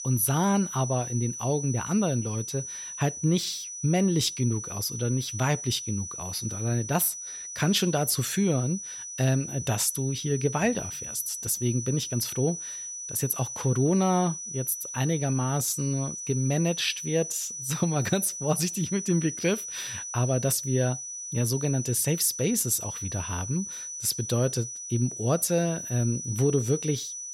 Und sahen aber in den Augen der anderen Leute halt nicht männlich genug aus oder nicht weiblich genug aus. Und alleine das kann schon dazu führen, dass du hier Gewalt erfährst. Deswegen bin ich ganz froh, dass jetzt auch Corona jetzt einigermaßen gemanagt wird, so mal ganz vorsichtig mit dem Begriff. Aber dass wir ja sogenannte Safe Spaces auch wieder haben. Das bedeutet eben Orte, wo du wirklich